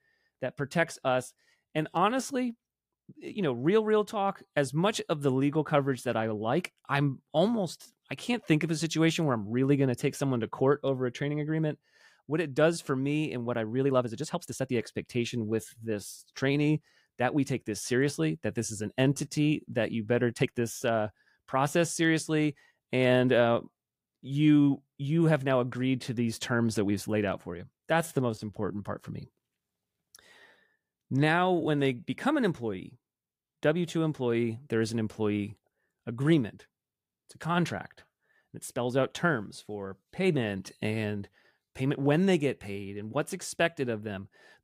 that protects us and honestly you know real real talk as much of the legal coverage that i like i 'm almost i can 't think of a situation where i 'm really going to take someone to court over a training agreement. What it does for me and what I really love is it just helps to set the expectation with this trainee. That we take this seriously. That this is an entity. That you better take this uh, process seriously. And uh, you you have now agreed to these terms that we've laid out for you. That's the most important part for me. Now, when they become an employee, W two employee, there is an employee agreement. It's a contract, and it spells out terms for payment and payment when they get paid and what's expected of them